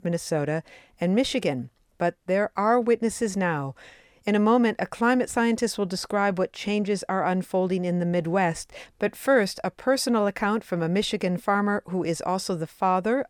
Minnesota, and Michigan. But there are witnesses now. In a moment, a climate scientist will describe what changes are unfolding in the Midwest. But first, a personal account from a Michigan farmer who is also the father